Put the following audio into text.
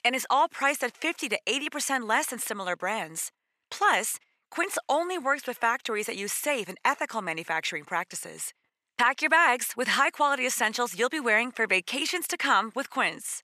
And is all priced at 50 to 80% less than similar brands. Plus, Quince only works with factories that use safe and ethical manufacturing practices. Pack your bags with high-quality essentials you'll be wearing for vacations to come with Quince.